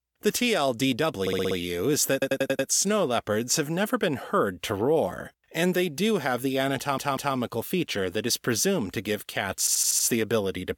The TLDW is that snow leopards have never been heard to roar, and they do have the anatomical feature that is presumed to give cats the ability to